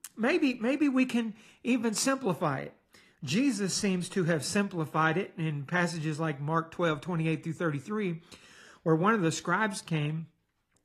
maybe maybe we can even simplify it jesus seems to have simplified it in passages like mark 12 28 through 33 where one of the scribes came